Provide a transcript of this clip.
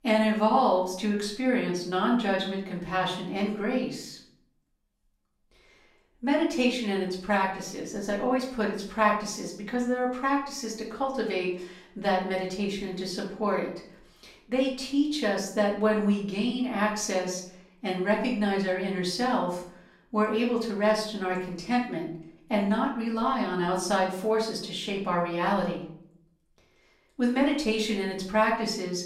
and evolves to experience non judgment, compassion, and grace. Meditation and its practices, as I always put its practices, because there are practices to cultivate that meditation and to support it, they teach us that when we gain access and recognize our inner self, we're able to rest in our contentment and not rely on outside forces to shape our reality. With meditation and its practices,